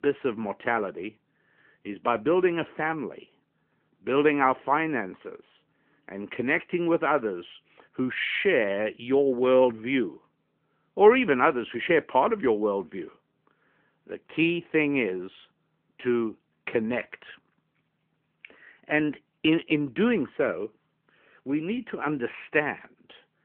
of mortality is by building a family, building our finances, and connecting with others who share your worldview, or even others who share part of your worldview. The key thing is to connect, and. In, in doing so, we need to understand